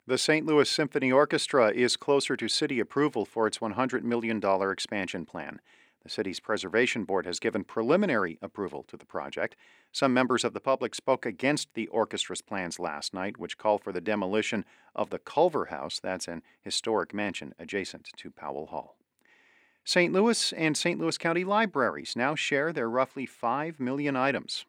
The St. Louis Symphony Orchestra is closer to city approval for its $100 million expansion plan. The city's preservation board has given preliminary approval to the project. Some members of the public spoke against the orchestra's plans last night, which call for the demolition of the Culver House. That's an historic mansion adjacent to Powell Hall. St. Louis and St. Louis County Libraries now share their roughly 5 million items.